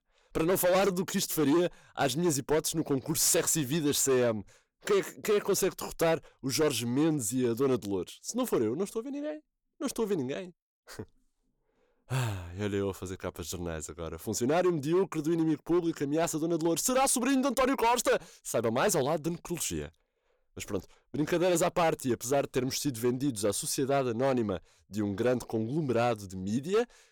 para não falar do que isto faria, às minhas hipóteses, no concurso Sexo e Vidas CM. Quem, é, quem é que consegue derrotar o Jorge Mendes e a Dona Dolores? Se não for eu, não estou a ver ninguém. Não estou a ver ninguém. E olha eu a fazer capas de jornais agora. Funcionário medíocre do inimigo público ameaça a Dona Dolores. Será sobrinho de António Costa? Saiba mais ao lado da necrologia. Mas pronto, brincadeiras à parte, e apesar de termos sido vendidos à sociedade anónima de um grande conglomerado de mídia,